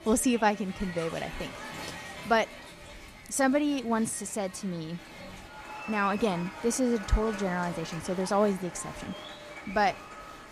we'll see if I can convey what I think. But Somebody once said to me, now again, this is a total generalization, so there's always the exception. But